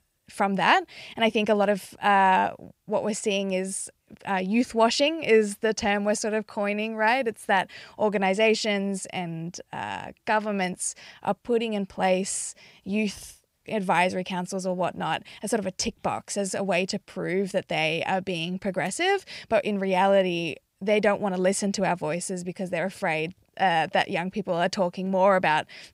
from that, and I think a lot of uh, what we're seeing is uh, youth washing, is the term we're sort of coining, right? It's that organizations and uh, governments are putting in place youth advisory councils or whatnot as sort of a tick box as a way to prove that they are being progressive, but in reality, they don't want to listen to our voices because they're afraid. Uh, that young people are talking more about,